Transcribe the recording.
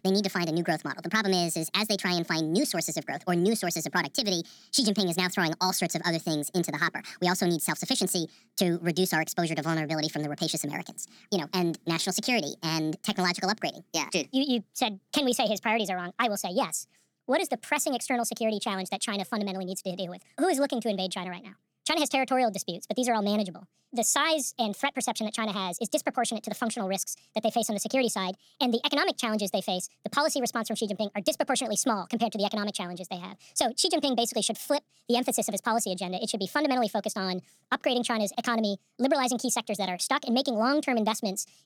they need to find a new growth model. The problem is, is as they try and find new sources of growth or new sources of productivity, Xi Jinping is now throwing all sorts of other things into the hopper. We also need self-sufficiency to reduce our exposure to vulnerability from the rapacious Americans, you know, and national security and technological upgrading. Yeah, dude, you you. Said, can we say his priorities are wrong? I will say yes. What is the pressing external security challenge that China fundamentally needs to deal with? Who is looking to invade China right now? China has territorial disputes, but these are all manageable. The size and threat perception that China has is disproportionate to the functional risks that they face on the security side. And the economic challenges they face, the policy response from Xi Jinping are disproportionately small compared to the economic challenges they have. So, Xi Jinping basically should flip the emphasis of his policy agenda. It should be fundamentally focused on upgrading China's economy. Liberalizing key sectors that are stuck and making long term investments